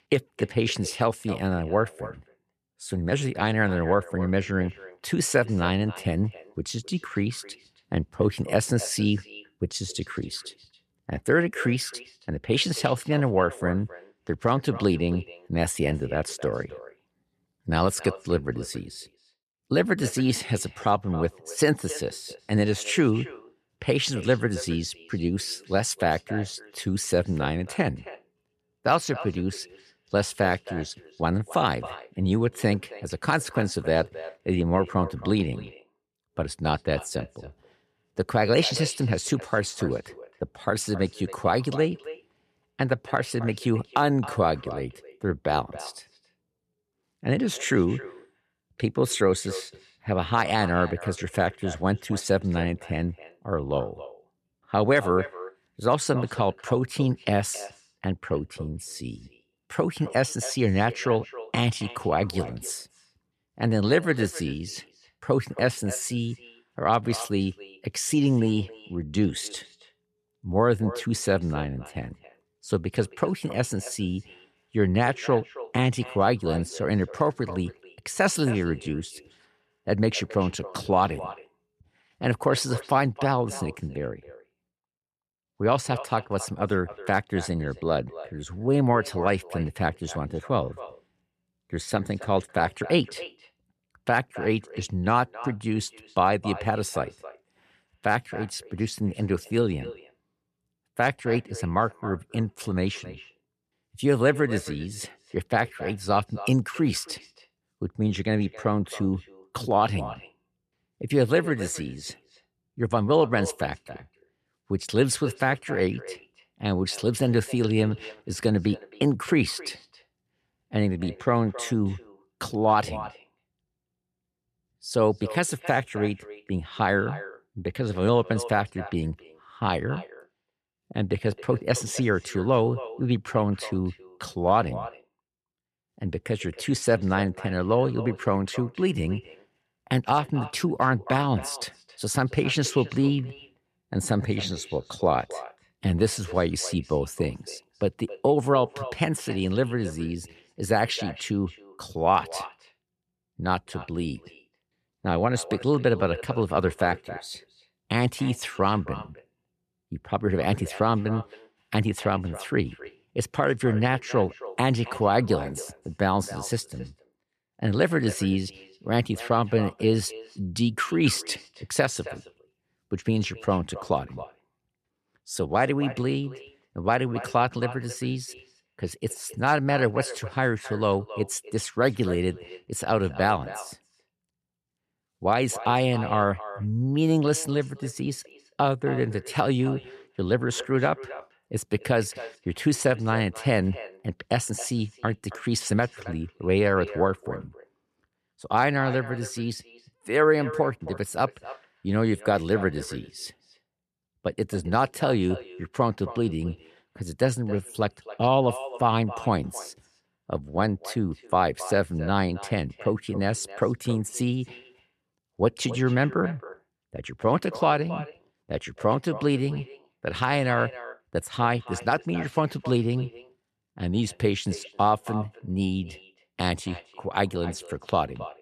if the patient's healthy and on warfarin. So when you measure the INR and the warfarin, you're measuring 279 and 10, which is decreased and protein S and C, which is decreased. And if they decreased, and the patient's healthy on warfarin, they're prone to bleeding, and that's the end of that story. Now let's get to liver disease. Liver disease has a problem with synthesis, and it is true. Patients with liver disease produce less factors 2, 7, 9, and 10. They also produce less factors 1 and 5, and you would think, as a consequence of that, they'd be more prone to bleeding. But it's not that simple. The coagulation system has two parts to it. The parts that make you coagulate and the parts that make you uncoagulate. They're balanced. And it is true, people with cirrhosis have a high NR because their factors 1, 2, 7, 9, and 10 are low. However, there's also something called protein S and protein C. Protein S and C are natural anticoagulants. And in liver disease, protein S and C are obviously. Exceedingly reduced, more than two, seven, nine, and ten. So, because protein S and C, your natural anticoagulants are inappropriately, excessively reduced. That makes you prone to clotting, and of course, there's a fine balance, and it can vary. We also have to talk about some other factors in your blood because there's way more to life than the factors one to twelve. There's something called factor eight. Factor eight is not produced by the hepatocyte. Factor 8 is produced in endothelium. Factor 8 is a marker of inflammation. If you have liver disease, your factor 8 is often increased, which means you're going to be prone to clotting. If you have liver disease, your von Willebrand's factor, which lives with factor 8 and which lives in endothelium, is going to be increased and you're going to be prone to clotting. So, because of factor 8 being higher, because of am millipin factor being higher, and because C are too low, you'll be prone to clotting. And because your' 2, seven, nine, and 10 are low, you'll be prone to bleeding, and often the two aren't balanced. So some patients will bleed, and some patients will clot. And this is why you see both things. But the overall propensity in liver disease is actually to clot, not to bleed. Now I want to speak a little bit about a couple of other factors. Antithrombin, the property of antithrombin, antithrombin3, It's part of your natural anticoagulants that balances the system. And liver disease, where antithrombin is decreased excessively, which means you're prone to clotting. So why do we bleed? And why do we clot liver disease? Because it's not a matter of what's too high or too low, it's dysregulated, it's out of balance. Why is INR meaningless in liver disease other than to tell you your liver is screwed up? It's because your 2, 7, 9, and 10 and S and C aren't decreased symmetrically the way they are with warfarin. So, INR liver disease, very important. If it's up, you know you've got liver disease. But it does not tell you you're prone to bleeding because it doesn't reflect all the fine points of 1, 2, 5, 7, 9, 10, protein S, protein C. What should you remember? That you're prone to clotting, that you're prone to bleeding, that high INR that's high does not mean you're prone to bleeding. And these patients often need anticoagulants for clotting.